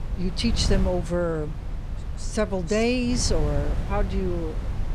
you teach them over, several days or how do you